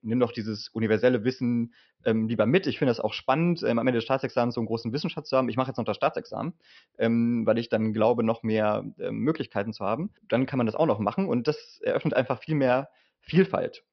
nehme doch dieses universelle Wissen ähm, lieber mit, ich finde das auch spannend, ähm, am Ende des Staatsexamens so einen großen Wissenschatz zu haben, ich mache jetzt noch das Staatsexamen, ähm, weil ich dann glaube, noch mehr äh, Möglichkeiten zu haben, dann kann man das auch noch machen und das eröffnet einfach viel mehr Vielfalt.